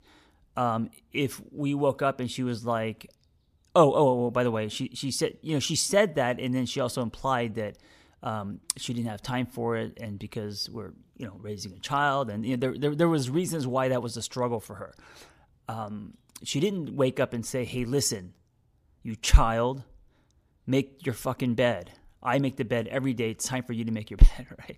Um, if we woke up and she was like, "Oh oh oh, oh by the way, she, she said you know she said that and then she also implied that um, she didn't have time for it and because we're you know raising a child and you know, there, there, there was reasons why that was a struggle for her. Um, she didn't wake up and say, "Hey listen, you child, make your fucking bed." I make the bed every day. It's time for you to make your bed,